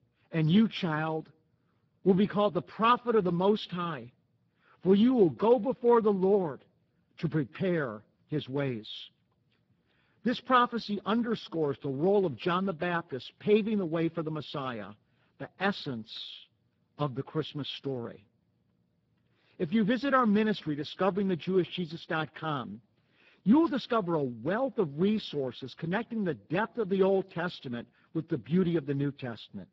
and you child will be called the prophet of the most high for you will go before the lord to prepare his ways this prophecy underscores the role of john the baptist paving the way for the messiah The essence of the Christmas story. If you visit our ministry, discoveringthejewishjesus.com, you will discover a wealth of resources connecting the depth of the Old Testament with the beauty of the New Testament.